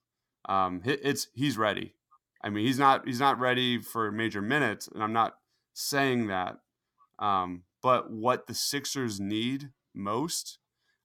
it's he's ready. I mean, he's not, he's not ready for major minutes and I'm not saying that. Um, but what the Sixers need most,